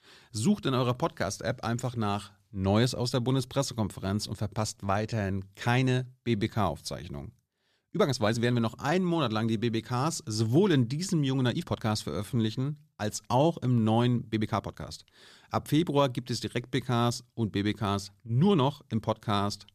Sucht in eurer Podcast-App einfach nach Neues aus der Bundespressekonferenz und verpasst weiterhin keine BBK-Aufzeichnung. Übergangsweise werden wir noch einen Monat lang die BBKs sowohl in diesem Jungen naiv podcast veröffentlichen, als auch im neuen BBK-Podcast. Ab Februar gibt es direkt BKs und BBKs nur noch im Podcast